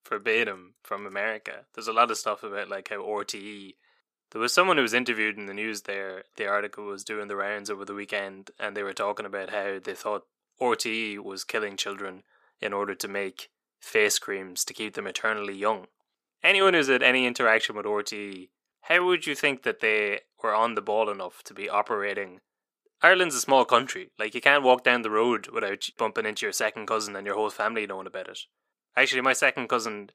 verbatim from America. There's a lot of stuff about like how RTE. There was someone who was interviewed in the news there. The article was doing the rounds over the weekend, and they were talking about how they thought RTE was killing children in order to make face creams to keep them eternally young. Anyone who's had any interaction with o t e how would you think that they were on the ball enough to be operating? Ireland's a small country, like you can't walk down the road without bumping into your second cousin and your whole family knowing about it. Actually, my second cousin